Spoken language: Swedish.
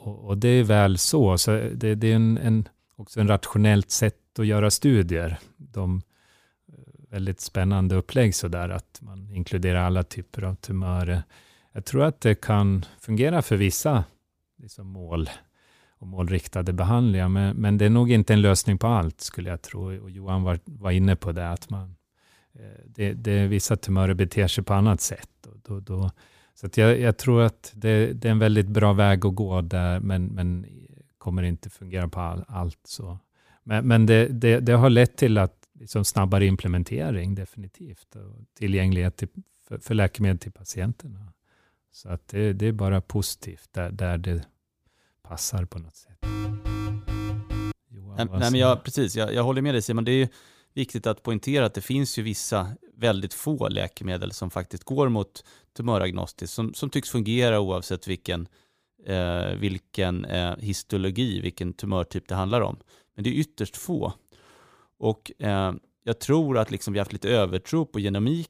och det är väl så. så det, det är en, en, också en rationellt sätt att göra studier. De, väldigt spännande upplägg sådär. Att man inkluderar alla typer av tumörer. Jag tror att det kan fungera för vissa. Liksom mål och Målriktade behandlingar. Men, men det är nog inte en lösning på allt. Skulle jag tro. Och Johan var, var inne på det. att man... Det, det Vissa tumörer beter sig på annat sätt. Då, då, då. Så att jag, jag tror att det, det är en väldigt bra väg att gå där, men, men kommer inte fungera på all, allt. Så. Men, men det, det, det har lett till att liksom snabbare implementering definitivt. Då, tillgänglighet till, för, för läkemedel till patienterna. Så att det, det är bara positivt där, där det passar på något sätt. Jo, nej, nej, men jag, precis, jag, jag håller med dig Simon. Det är ju... Viktigt att poängtera att det finns ju vissa, väldigt få läkemedel som faktiskt går mot tumöragnostiskt. Som, som tycks fungera oavsett vilken, eh, vilken eh, histologi vilken tumörtyp det handlar om. Men det är ytterst få. Och eh, jag tror att liksom vi har haft lite övertro på